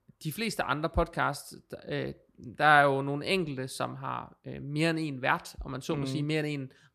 de fleste andre podcasts... Der, uh, der er jo nogle enkelte, som har øh, mere end én vært, om man så må mm. sige mere end én